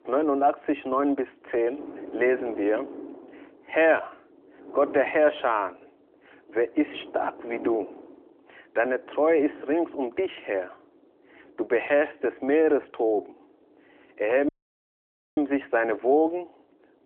9 bis 10 lesen wir, Herr, Gott der Herrscher, wer ist stark wie du? Deine Treue ist rings um dich, her. Du beherrschst des Meerestoben. Erheben sich seine Wogen,